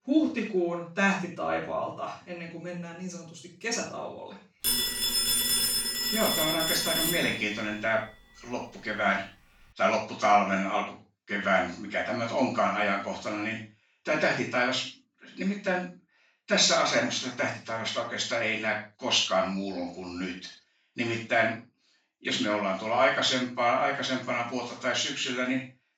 huhtikuun tähtitaivaalta ennen kuin mennään niin sanotusti kesätauolle? Joo, tämä on oikeastaan aika mielenkiintoinen tämä loppukevään tai lopputalven alkukevään, mikä tämä onkaan ajankohtana, niin tämä tähtitaivas Nimittäin tässä asennossa tätä tähtitaivasta oikeastaan ei näy koskaan muullon kuin nyt. Nimittäin jos me ollaan tuolla aikaisempana vuotta tai syksyllä, niin